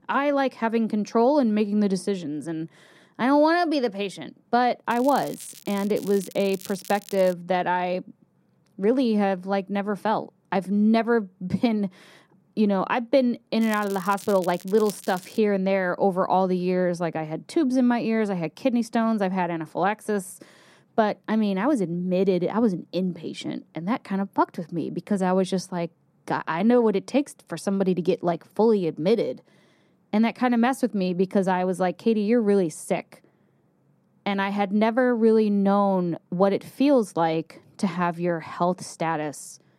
i like having control and making the decisions and i don't want to be the patient but i was and it was a perspective that i really have like never felt i've never been you know, I've been in and out of the hospital like little stuff here and there over all the years, like I had tubes in my ears, I had kidney stones, I've had anaphylaxis. But I mean, I was admitted. I was an inpatient, and that kind of fucked with me because I was just like, God, I know what it takes for somebody to get like fully admitted. And that kind of messed with me because I was like, Katie, you're really sick. And I had never really known what it feels like to have your health status